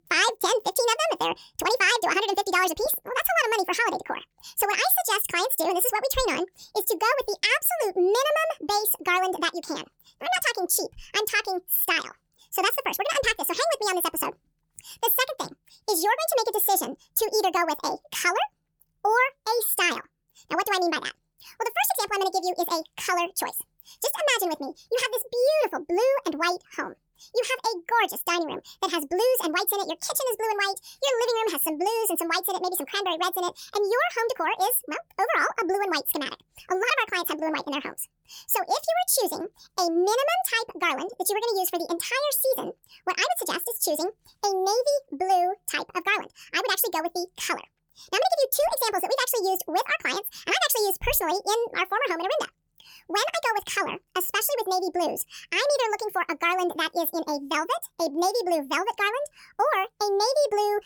five, 10, 15 of them, if they're 25 to $150 a piece, well, that's a lot of money for holiday decor. So what I suggest clients do, and this is what we train on, is to go with the absolute minimum base garland that you can. I'm not talking cheap, I'm talking style. So that's the first. We're going to unpack this, so hang with me on this episode. The second thing is you're going to make a decision to either go with a color or a style. Now, what do I mean by that? Well, the first example I'm going to give you is a color choice. Just imagine with me, you have this beautiful blue and white home. You have a gorgeous dining room that has blues and whites in it. Your kitchen is blue and white. Your living room has some blues and some whites in it, maybe some cranberry reds in it. And your home decor is, well, overall a blue and white schematic. A lot of our clients have blue and white in their homes. So, if you were choosing a minimum type garland that you were going to use for the entire season, what I would suggest is choosing. A navy blue type of garland. I would actually go with the color. Now, I'm going to give you two examples that we've actually used with our clients, and I've actually used personally in our former home in Orinda. When I go with color, especially with navy blues, I'm either looking for a garland that is in a velvet, a navy blue velvet garland, or a navy blue.